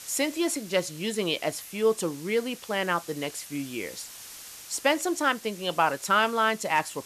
Cynthia suggests using it as fuel to really plan out the next few years. Spend some time thinking about a timeline to ask for